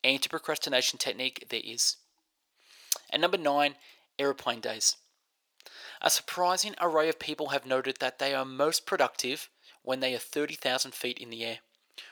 anti procrastination technique there is and number 9 aeroplane days a surprising array of people have noted that they are most productive when they are 30,000 feet in the air